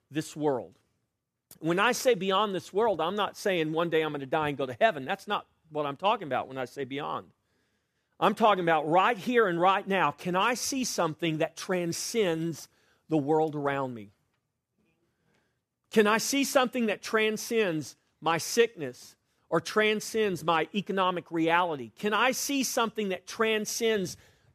this world. When I say beyond this world, I'm not saying one day I'm going to die and go to heaven. That's not what I'm talking about when I say beyond. I'm talking about right here and right now can I see something that transcends? the world around me can i see something that transcends my sickness or transcends my economic reality can i see something that transcends